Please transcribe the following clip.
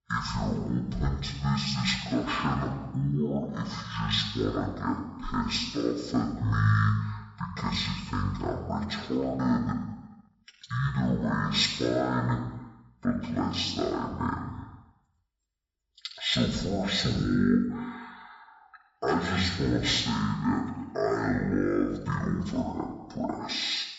if you're open to this discussion or if you just want to get pissed off at me because you think I'm retarded, either way is fine, but let's dive in. So, first of all, I just want to say that I love the overhead press.